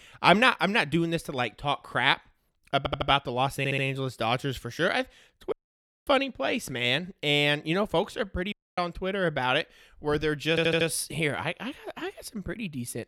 I'm not I'm not doing this to like talk crap about the Los Angeles Dodgers for sure. I, Twitter's funny place, man. And you know, folks are pretty mad on Twitter about it, where they're just here. I I got, I got some pretty